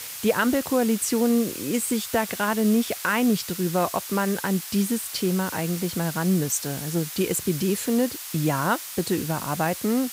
Die Ampelkoalition ist sich da gerade nicht einig darüber, ob man an dieses Thema eigentlich mal ran müsste. Also die SPD findet, ja, bitte überarbeiten,